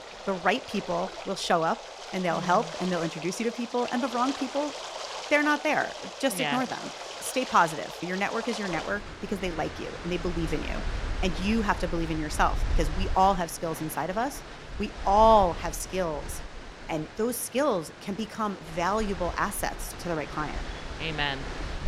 the right people will show up and they'll mm-hmm. help and they'll introduce you to people. And the wrong people, they're not there. Just ignore yeah. them. Stay positive. Your network is your network because they like you and they believe in you. And you have to believe in yourself because we all have skills inside of us. We all have skills. And those skills can become valuable assets to the right client. Amen.